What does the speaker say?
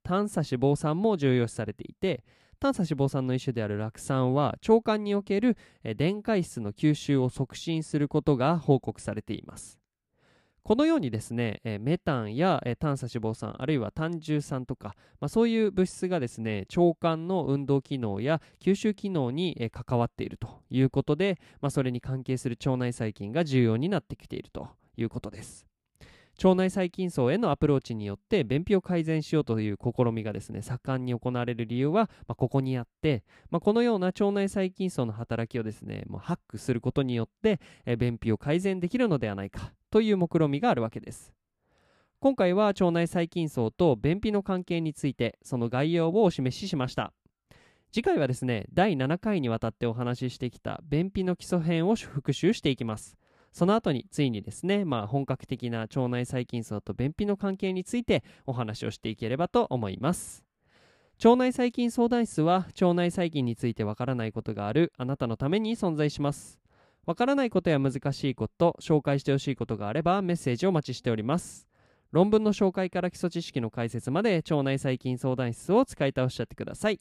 短鎖脂肪酸も重要視されていて炭素脂肪酸の一種である酪酸は腸管における電解質の吸収を促進することが報告されています。このようにですねメタンや炭素脂肪酸あるいは胆汁酸とか、まあ、そういう物質がです、ね、腸管の運動機能や吸収機能に関わっているということで、まあ、それに関係する腸内細菌が重要になってきているということです。腸内細菌層へのアプローチによって便秘を改善しようという試みがですね盛んに行われる理由はここにあって、まあ、このような腸内細菌層の働きをですねもうハックすることによって便秘を改善できるのではないかという目論みがあるわけです今回は腸内細菌層と便秘の関係についてその概要をお示ししました次回はですね第7回にわたってお話ししてきた便秘の基礎編を復習していきますその後についにですね、まあ、本格的な腸内細菌層と便秘の関係についてお話をしていければと思います腸内細菌相談室は腸内細菌についてわからないことがあるあなたのために存在しますわからないことや難しいこと紹介してほしいことがあればメッセージをお待ちしております論文の紹介から基礎知識の解説まで腸内細菌相談室を使い倒しちゃってください